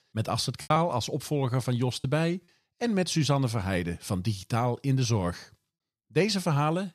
met Astrid Kraal als opvolger van Jos de Bij en met Suzanne Verheijden van Digitaal in de Zorg. Deze verhalen